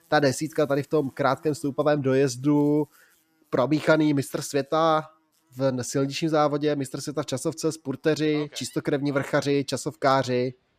ta desítka tady v tom krátkém stoupavém dojezdu probíchaný mistr světa v silničním závodě, mistr světa v časovce, sporteři, čistokrevní vrchaři, časovkáři,